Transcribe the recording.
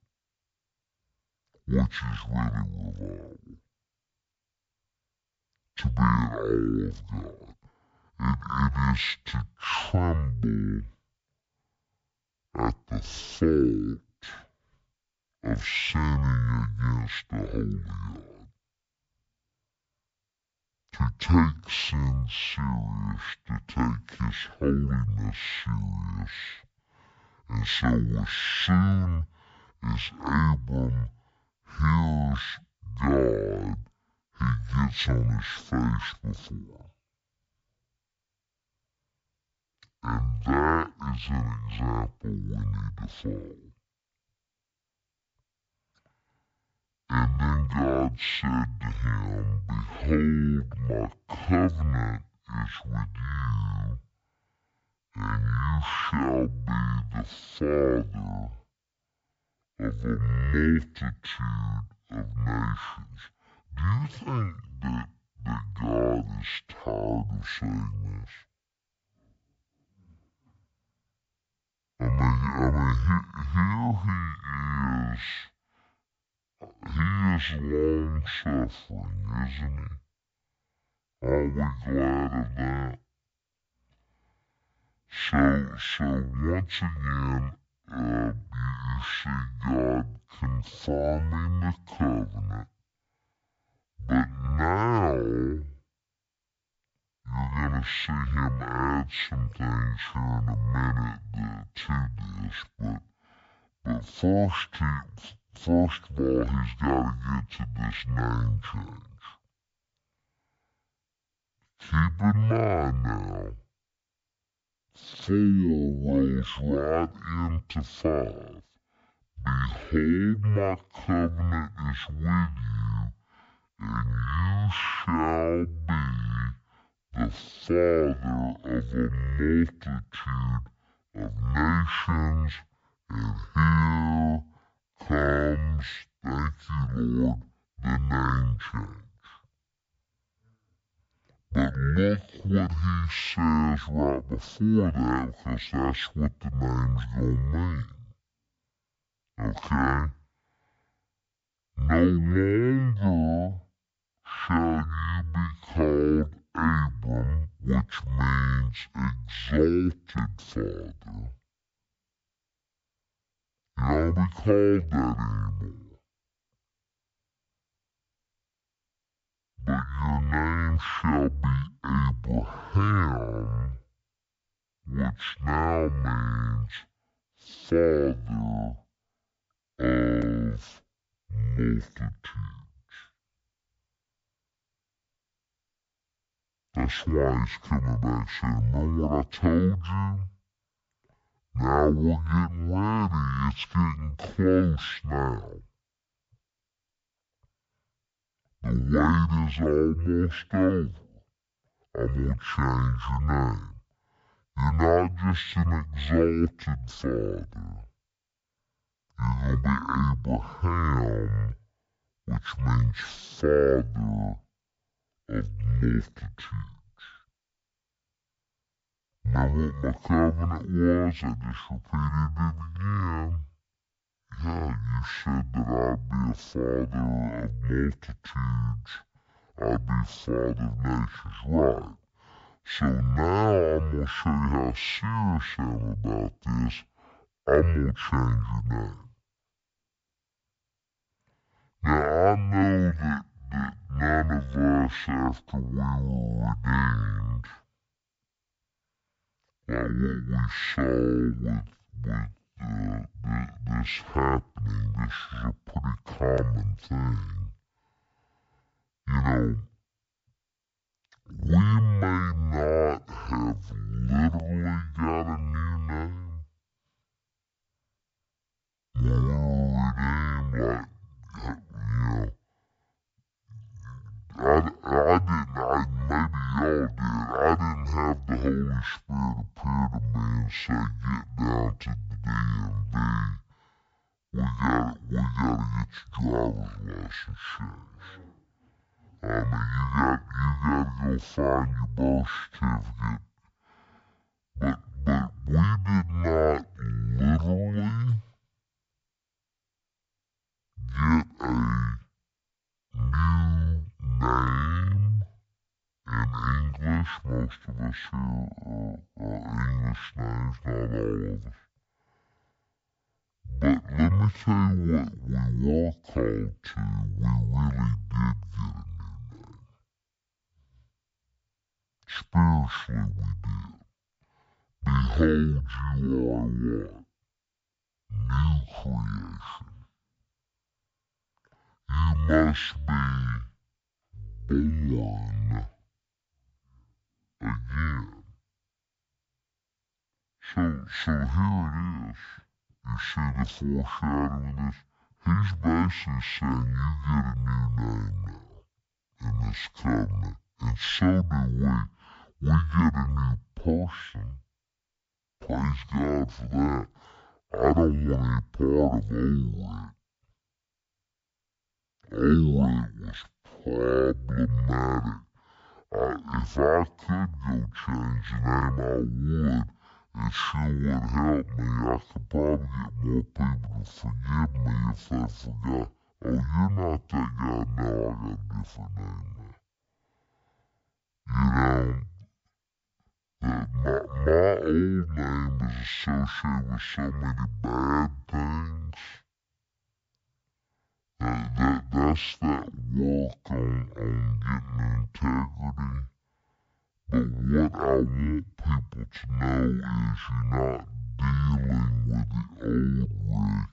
which is really revival. To be in awe of God, it, it is to tremble at the thought of sinning against a holy God. To take sin serious, to take His holiness serious, and so as soon as Abram hears God, he gets on his face before Him, and that is an example we need to follow. And then God said to him, "Behold, my covenant is with you, and you shall be the father." Of a multitude of nations, do you think that that God is tired of saying this? I mean, I mean, he, here he is; he is long suffering, isn't he? Aren't we glad of that? So, so once again, uh, you, you see God confirming the covenant, but now you're going to see him add some things here in a minute that, to this. But, but first, he, first of all, he's got to get to this name change. Keep in mind now: four rolls right into five behold my covenant is with you and you shall be the father of a multitude of nations and here comes thank you lord the name change but look what he says right before that because that's what the name's going to mean okay no longer shall you be called abram which means exalted father you're not going to be called that anymore but your name shall be abraham which now means father of multitudes. That's why he's coming back saying, Remember what I told you? Now we're getting ready. It's getting close now. The wait is almost over. I'm going to change your name. You're not just an exalted father. You're going to be Abraham, which means father of multitudes. Remember what my covenant was? I just repeated it again. Yeah, you said that I'd be a father of multitudes, I'd be father of nations. Right. So now I'm going to show you how serious I am about this. I'm going to change your name. Now I know that, that none of us after we were redeemed like what we saw with with uh, th- this happening this was a pretty common thing. You know, we may not have literally got a new name when we were redeemed like you know I, I didn't I, maybe y'all did. I didn't have the Holy Spirit appear to me and say get down to the DMV. We got we got to get your driver's license changed. I mean you got you got to go find your birth certificate but but we did not literally get a new name in English. Most of us here are, are English names, not all of us. But let me tell you what we were called to. We really did get a new name. Spiritually we did. Behold, you are a what? New creation. You must be born again. So so here it is. You see the foreshadowing of this? He's basically saying you get a new name now in this covenant. And so do we. We get a new person. Praise God for that. I don't want any part of Ulrich. Old oh, Rick was problematic. I, if I could go change the name, I would. It sure would help me. I could probably get more people to forgive me if they forgot. Oh, you're not that guy. No, I got a different name now. You know, the, my, my old name is associated with so many bad things. That, that, that's that work on, on getting integrity. But what I want people to know is you're not dealing with the old